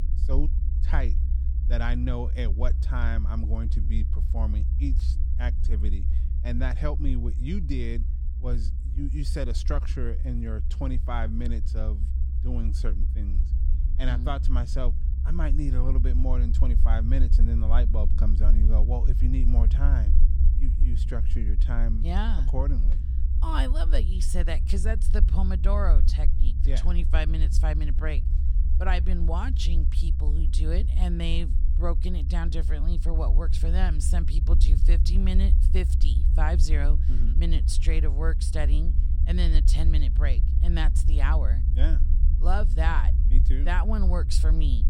so tight that I know at what time I'm going to be performing each activity. And that helped me. What you did was you, you set a structure in your 25 minutes of. Doing certain things. And mm-hmm. I thought to myself, I might need a little bit more than 25 minutes. And then the light bulb comes on. And you go, well, if you need more time, you you structure your time yeah. accordingly. Oh, I love that you said that because that's the Pomodoro technique, the yeah. 25 minutes, five minute break. But I've been watching people who do it and they've broken it down differently for what works for them. Some people do 50 minute, 50, five zero mm-hmm. minutes straight of work studying and then a 10 minute break. And that's the hour. Yeah. Love that. Me too. That one works for me